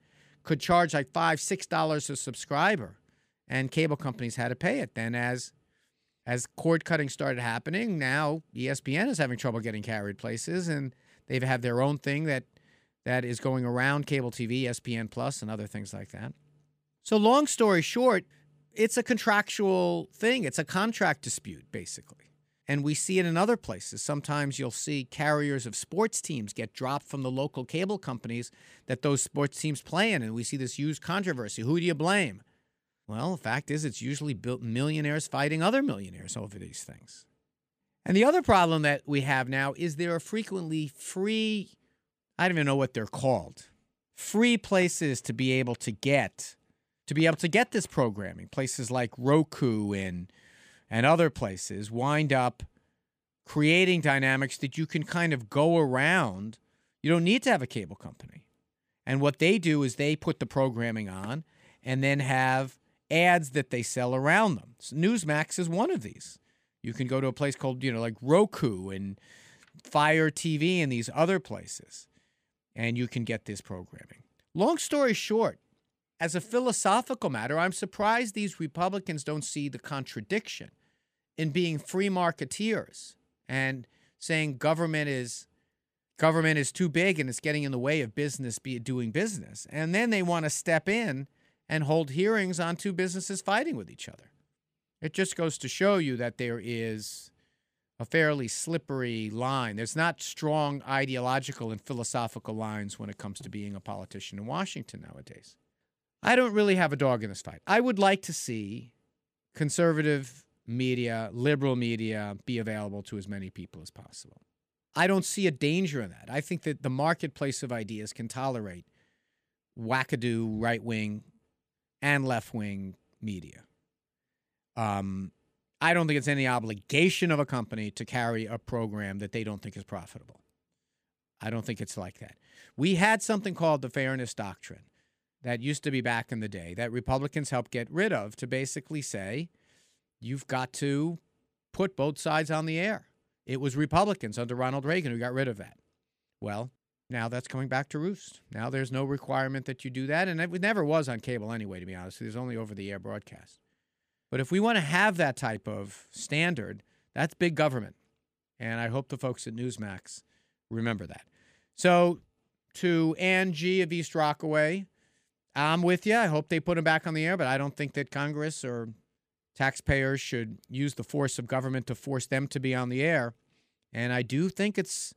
could charge like five, six dollars a subscriber. And cable companies had to pay it. Then, as, as cord cutting started happening, now ESPN is having trouble getting carried places. And they've had their own thing that, that is going around cable TV, ESPN Plus, and other things like that. So, long story short, it's a contractual thing. It's a contract dispute, basically. And we see it in other places. Sometimes you'll see carriers of sports teams get dropped from the local cable companies that those sports teams play in. And we see this huge controversy who do you blame? Well, the fact is, it's usually built millionaires fighting other millionaires over these things. And the other problem that we have now is there are frequently free I don't even know what they're called, free places to be able to get to be able to get this programming. places like Roku and, and other places wind up creating dynamics that you can kind of go around. You don't need to have a cable company. And what they do is they put the programming on and then have... Ads that they sell around them. Newsmax is one of these. You can go to a place called, you know, like Roku and Fire TV and these other places, and you can get this programming. Long story short, as a philosophical matter, I'm surprised these Republicans don't see the contradiction in being free marketeers and saying government is government is too big and it's getting in the way of business, be doing business, and then they want to step in. And hold hearings on two businesses fighting with each other. It just goes to show you that there is a fairly slippery line. There's not strong ideological and philosophical lines when it comes to being a politician in Washington nowadays. I don't really have a dog in this fight. I would like to see conservative media, liberal media be available to as many people as possible. I don't see a danger in that. I think that the marketplace of ideas can tolerate wackadoo, right wing. And left wing media. Um, I don't think it's any obligation of a company to carry a program that they don't think is profitable. I don't think it's like that. We had something called the Fairness Doctrine that used to be back in the day that Republicans helped get rid of to basically say you've got to put both sides on the air. It was Republicans under Ronald Reagan who got rid of that. Well, now that's coming back to roost. Now there's no requirement that you do that, and it never was on cable anyway. To be honest, there's only over-the-air broadcast. But if we want to have that type of standard, that's big government, and I hope the folks at Newsmax remember that. So, to G of East Rockaway, I'm with you. I hope they put them back on the air, but I don't think that Congress or taxpayers should use the force of government to force them to be on the air. And I do think it's